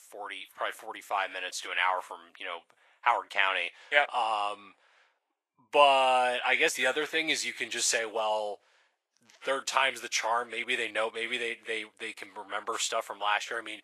forty probably 45 minutes to an hour from you know Howard County. Yeah. Um. But I guess the other thing is you can just say well. Third time's the charm. Maybe they know, maybe they they they can remember stuff from last year. I mean,